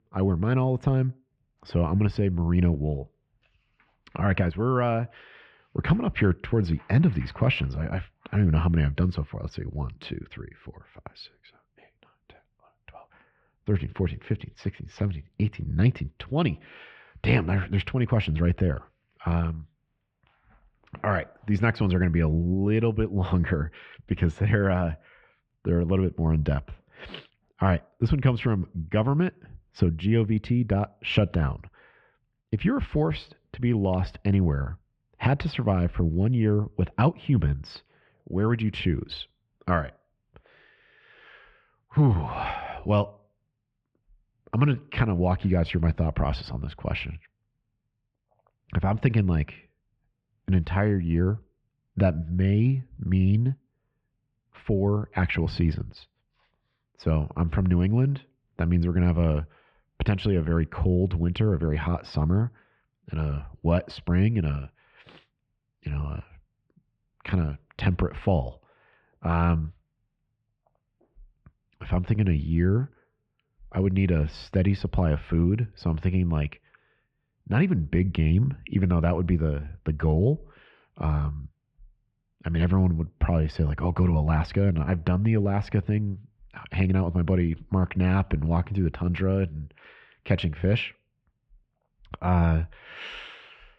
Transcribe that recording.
i wear mine all the time so i'm going to say merino wool all right guys, we're uh, we're coming up here towards the end of these questions. I I've, I don't even know how many I've done so far. Let's say 1 2 3 4 5 6 7 8 9 10 11 12 13 14 15 16 17 18 19 20. Damn, there, there's 20 questions right there. Um, all right, these next ones are going to be a little bit longer because they're uh, they're a little bit more in depth. All right, this one comes from government, so GOVT. Dot shutdown. If you're forced to be lost anywhere had to survive for one year without humans where would you choose all right Whew. well i'm going to kind of walk you guys through my thought process on this question if i'm thinking like an entire year that may mean four actual seasons so i'm from new england that means we're going to have a potentially a very cold winter a very hot summer in a wet spring and a, you know, a kind of temperate fall, um, if I'm thinking a year, I would need a steady supply of food. So I'm thinking like, not even big game, even though that would be the the goal. Um, I mean, everyone would probably say like, "Oh, go to Alaska," and I've done the Alaska thing, hanging out with my buddy Mark Knapp and walking through the tundra and catching fish.